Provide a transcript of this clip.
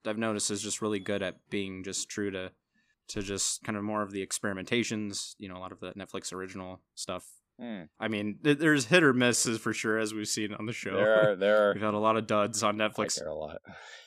I've noticed is just really good at being just true to, to just kind of more of the experimentations. You know, a lot of the Netflix original stuff. Hmm. I mean, th- there's hit or misses for sure, as we've seen on the show. There, are, there. Are we've had a lot of duds on Netflix. I care a lot.